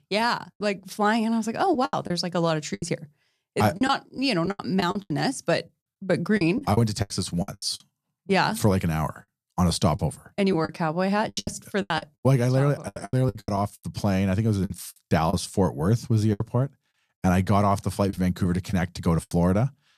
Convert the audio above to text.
Yeah. Like flying. in. I was like, Oh wow. There's like a lot of trees here. It's I, not, you know, not mountainous, but, but green. I went to Texas once. Yeah. For like an hour on a stopover. And you wore a cowboy hat just for that. well, like I literally, over. I literally got off the plane. I think it was in Dallas. Fort Worth was the airport. And I got off the flight from Vancouver to connect, to go to Florida.